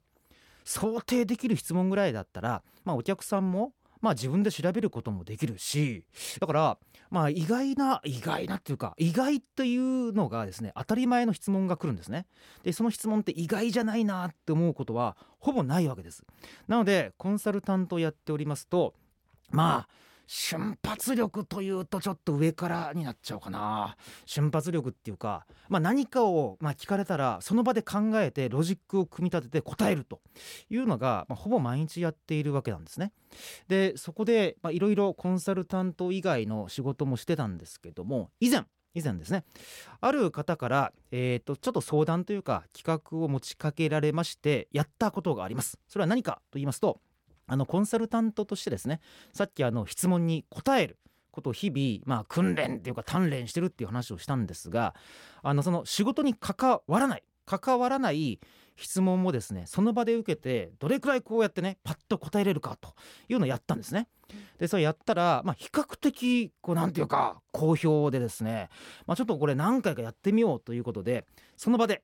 想定できる質問ぐらいだったら、まあ、お客さんも、まあ、自分で調べることもできるしだから、まあ、意外な意外なっていうか意外っていうのがですね当たり前の質問が来るんですね。でその質問って意外じゃないなって思うことはほぼないわけです。なのでコンサルタントをやっておりますとまあ瞬発力というとちょっと上からになっちゃうかな。瞬発力っていうか、まあ、何かをまあ聞かれたらその場で考えてロジックを組み立てて答えるというのが、まあ、ほぼ毎日やっているわけなんですね。で、そこでいろいろコンサルタント以外の仕事もしてたんですけども、以前、以前ですね、ある方からえっとちょっと相談というか企画を持ちかけられましてやったことがあります。それは何かと言いますと、あのコンサルタントとしてですねさっきあの質問に答えることを日々、まあ、訓練っていうか鍛錬してるっていう話をしたんですがあのその仕事に関わらない関わらない質問もですねその場で受けてどれくらいこうやってねパッと答えれるかというのをやったんですねでそれをやったら、まあ、比較的こうなんていうか好評でですね、まあ、ちょっとこれ何回かやってみようということでその場で